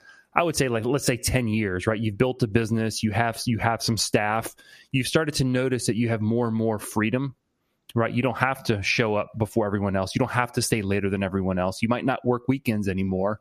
I would say like let's say ten years, right? You've built a business, you have you have some staff, you've started to notice that you have more and more freedom, right? You don't have to show up before everyone else, you don't have to stay later than everyone else. You might not work weekends anymore.